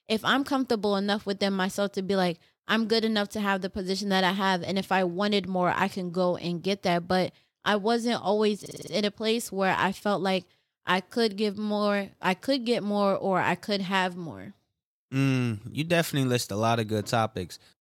if I'm comfortable enough with them myself to be like, "I'm good enough to have the position that I have, and if I wanted more, I can go and get that." But I wasn't always in a place where I felt like I could give more, I could get more, or I could have more. Mm, you definitely list a lot of good topics.